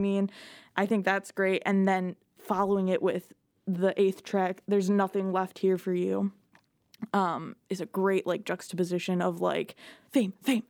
mean? I think that's great. And then following it with the eighth track, "There's Nothing Left Here for You," um, is a great like juxtaposition of like, fame, fame,